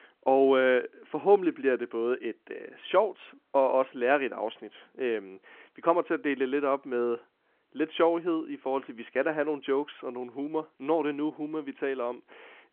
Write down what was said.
Og øh, forhåbentlig bliver det både et øh, sjovt og også lærerigt afsnit. Øh, vi kommer til at dele lidt op med lidt sjovhed i forhold til, at vi skal da have nogle jokes og nogle humor. Når det nu er humor, vi taler om.